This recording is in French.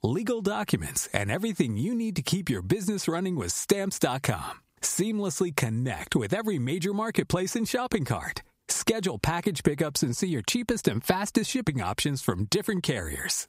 legal documents, and everything you need to keep your business running with Stamps.com seamlessly connect with every major marketplace and shopping cart. Schedule package pickups and see your cheapest and fastest shipping options from different carriers.